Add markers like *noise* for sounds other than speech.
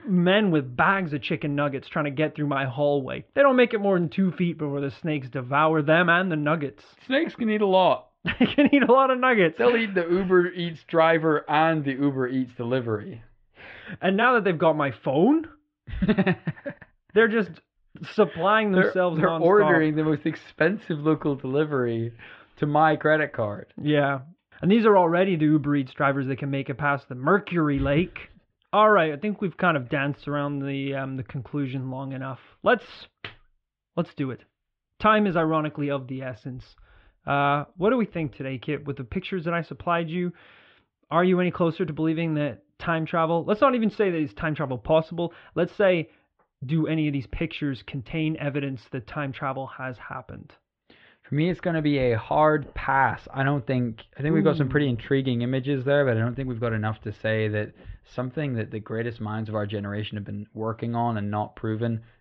men with bags of chicken nuggets trying to get through my hallway they don't make it more than two feet before the snakes devour them and the nuggets snakes can eat a lot they can eat a lot of nuggets. They'll eat the Uber Eats driver and the Uber Eats delivery. And now that they've got my phone, *laughs* they're just supplying themselves. They're, they're ordering stop. the most expensive local delivery to my credit card. Yeah, and these are already the Uber Eats drivers that can make it past the Mercury Lake. All right, I think we've kind of danced around the um the conclusion long enough. Let's let's do it. Time is ironically of the essence. Uh, what do we think today kip with the pictures that i supplied you are you any closer to believing that time travel let's not even say that is time travel possible let's say do any of these pictures contain evidence that time travel has happened for me it's going to be a hard pass i don't think i think we've got Ooh. some pretty intriguing images there but i don't think we've got enough to say that something that the greatest minds of our generation have been working on and not proven